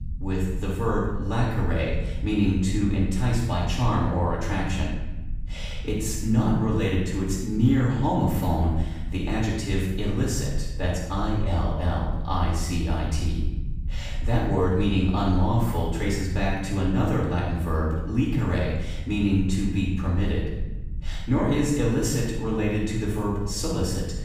with the verb lacere, meaning to entice by charm or attraction. It's not related to its near homophone, the adjective illicit, that's I-L-L-I-C-I-T. That word, meaning unlawful, traces back to another Latin verb, licere, meaning to be permitted. Nor is illicit related to the verb solicit,